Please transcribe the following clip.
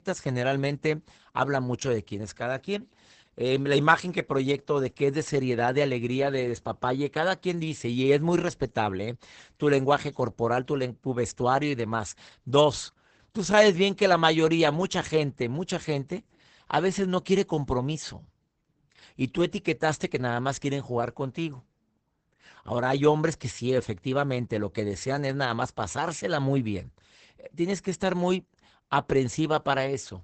generalmente habla mucho de quién es cada quien. Eh, la imagen que proyecto de que es de seriedad, de alegría, de despapalle, cada quien dice, y es muy respetable, eh, tu lenguaje corporal, tu, le- tu vestuario y demás. Dos, tú sabes bien que la mayoría, mucha gente, mucha gente, a veces no quiere compromiso. Y tú etiquetaste que nada más quieren jugar contigo. Ahora hay hombres que sí, efectivamente, lo que desean es nada más pasársela muy bien. Eh, tienes que estar muy aprensiva para eso.